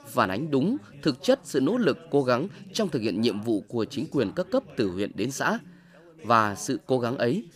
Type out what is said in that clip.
phản ánh đúng thực chất sự nỗ lực cố gắng trong thực hiện nhiệm vụ của chính quyền các cấp, cấp từ huyện đến xã và sự cố gắng ấy